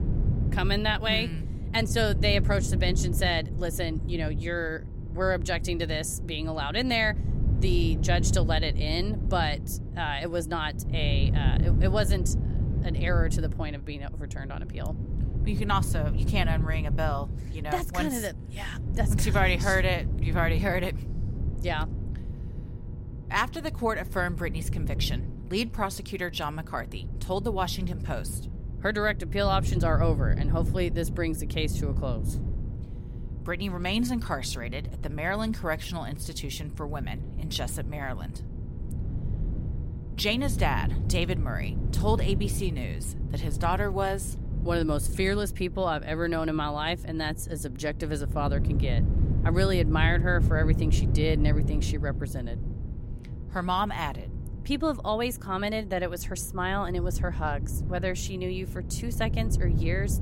coming that way. Mm. And so they approached the bench and said, listen, you know, you're we're objecting to this being allowed in there the judge to let it in but uh it was not a uh it, it wasn't an error to the point of being overturned on appeal well, you can also you can't unring a bell. you know once you've already heard it you've already heard it yeah after the court affirmed britney's conviction lead prosecutor john mccarthy told the washington post her direct appeal options are over and hopefully this brings the case to a close Brittany remains incarcerated at the Maryland Correctional Institution for Women in Jessup, Maryland. Jana's dad, David Murray, told ABC News that his daughter was one of the most fearless people I've ever known in my life, and that's as objective as a father can get. I really admired her for everything she did and everything she represented. Her mom added, People have always commented that it was her smile and it was her hugs. Whether she knew you for two seconds or years,